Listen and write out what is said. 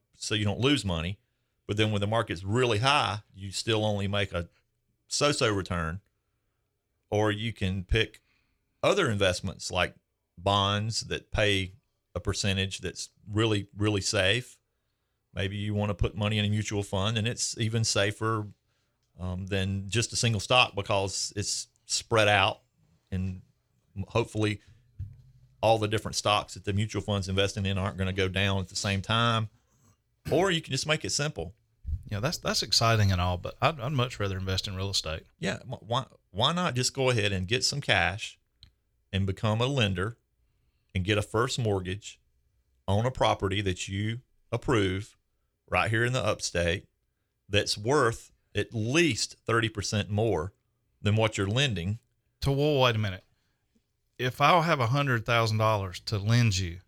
so, you don't lose money. But then, when the market's really high, you still only make a so so return. Or you can pick other investments like bonds that pay a percentage that's really, really safe. Maybe you want to put money in a mutual fund and it's even safer um, than just a single stock because it's spread out. And hopefully, all the different stocks that the mutual funds investing in aren't going to go down at the same time. Or you can just make it simple, Yeah, That's that's exciting and all, but I'd, I'd much rather invest in real estate. Yeah, why, why not just go ahead and get some cash, and become a lender, and get a first mortgage on a property that you approve, right here in the Upstate, that's worth at least thirty percent more than what you're lending. To whoa, wait a minute, if I will have a hundred thousand dollars to lend you.